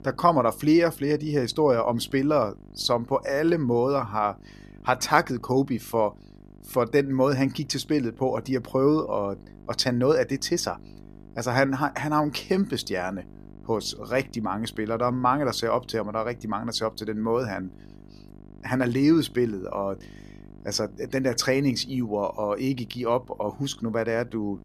der kommer der flere og flere af de her historier om spillere som på alle måder har har takket Kobe for for den måde, han gik til spillet på, og de har prøvet at, at tage noget af det til sig. Altså, han har, han har en kæmpe stjerne hos rigtig mange spillere. Der er mange, der ser op til ham, og der er rigtig mange, der ser op til den måde, han, han har levet spillet, og altså, den der træningsiver, og ikke give op, og huske nu, hvad det er, du,